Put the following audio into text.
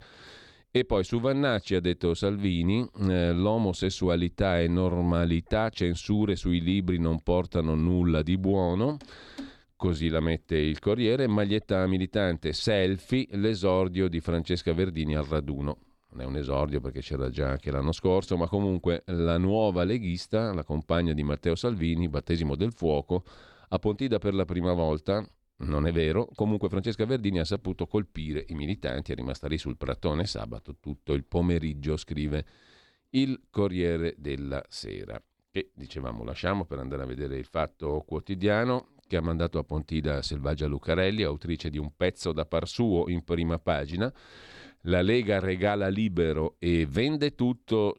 E poi su Vannacci ha detto Salvini, eh, l'omosessualità e normalità, censure sui libri non portano nulla di buono, così la mette il Corriere. Maglietta militante, selfie, l'esordio di Francesca Verdini al Raduno. È un esordio perché c'era già anche l'anno scorso. Ma comunque la nuova leghista, la compagna di Matteo Salvini, battesimo del fuoco, a Pontida per la prima volta, non è vero? Comunque, Francesca Verdini ha saputo colpire i militanti, è rimasta lì sul pratone sabato, tutto il pomeriggio, scrive il Corriere della Sera. E dicevamo, lasciamo per andare a vedere il fatto quotidiano che ha mandato a Pontida Selvaggia Lucarelli, autrice di un pezzo da par suo in prima pagina. La lega regala libero e vende tutto